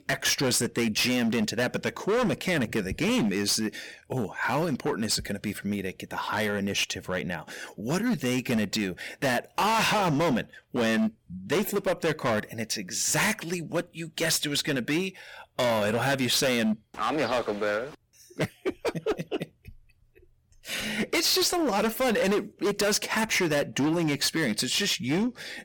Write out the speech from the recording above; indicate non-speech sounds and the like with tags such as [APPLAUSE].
extras that they jammed into that. But the core mechanic of the game is: oh, how important is it going to be for me to get the higher initiative right now? What are they gonna do? That aha moment when they flip up their card and it's exactly what you guessed it was gonna be. Oh, it'll have you saying, I'm your Huckleberry. [LAUGHS] it's just a lot of fun and it, it does capture that dueling experience it's just you